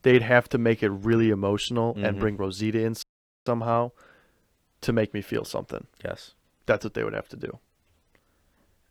they'd have to make it really emotional mm-hmm. and bring Rosita in somehow to make me feel something. Yes, that's what they would have to do.